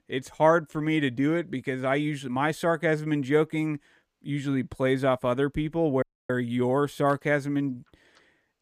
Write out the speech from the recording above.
it's hard for me to do it because I usually my sarcasm and joking usually plays off other people where your sarcasm and